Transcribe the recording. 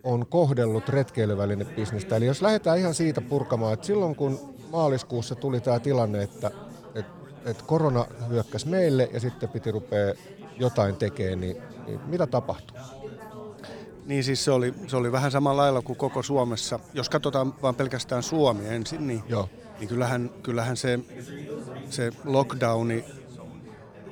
on kohdellut retkeilyvälinebisnistä. Eli jos lähdetään ihan siitä purkamaan, että silloin kun maaliskuussa tuli tämä tilanne, että, että, että korona hyökkäsi meille ja sitten piti rupeaa jotain tekemään, niin, niin mitä tapahtui? Niin siis se oli, se oli vähän lailla kuin koko Suomessa. Jos katsotaan vain pelkästään Suomi ensin, niin, niin kyllähän, kyllähän se, se lockdowni